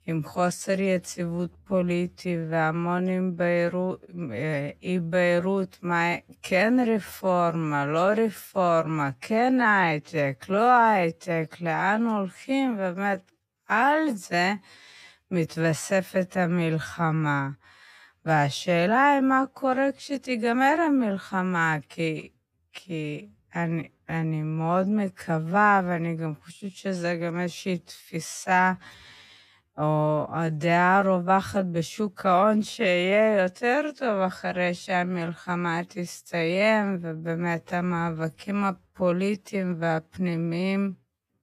עם חוסר יציבות פוליטי, והמון אי בהירות, בירו, כן רפורמה, לא רפורמה, כן הייטק, לא הייטק, לאן הולכים, באמת על זה מתווספת המלחמה. והשאלה היא, מה קורה כשתיגמר המלחמה? כי... כי אני מאוד מקווה, ואני גם חושבת שזו גם איזושהי תפיסה, או הדעה הרווחת בשוק ההון שיהיה יותר טוב אחרי שהמלחמה תסתיים, ובאמת המאבקים הפוליטיים והפנימיים